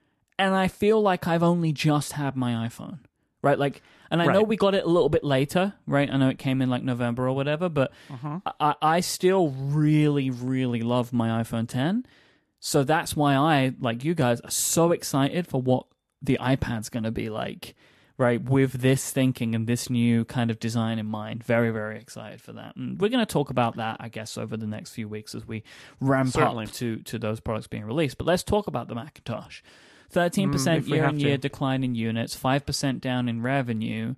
and i feel like i've only just had my iphone right like and i right. know we got it a little bit later right i know it came in like november or whatever but uh-huh. I, I still really really love my iphone 10 so that's why i like you guys are so excited for what the ipad's going to be like right with this thinking and this new kind of design in mind very very excited for that and we're going to talk about that i guess over the next few weeks as we ramp Certainly. up to, to those products being released but let's talk about the macintosh 13% year-on-year mm, year decline in units, 5% down in revenue.